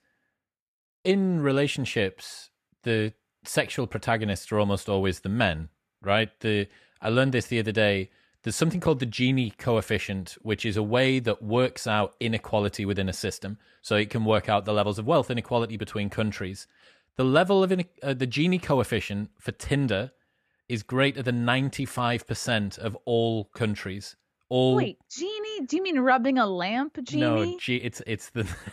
in relationships the sexual protagonists are almost always the men right the i learned this the other day there's something called the gini coefficient which is a way that works out inequality within a system so it can work out the levels of wealth inequality between countries the level of in, uh, the gini coefficient for tinder is greater than ninety-five percent of all countries. All Wait, Jeannie, do you mean rubbing a lamp, genie? No, G- it's it's the